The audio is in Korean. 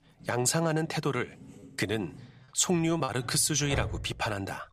양상하는 태도를 그는 송류 마르크스주의라고 비판한다.